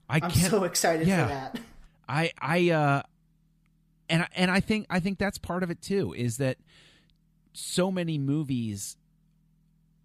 I I'm get, so excited yeah. for that. I, I, uh, and, and I think, I think that's part of it too is that so many movies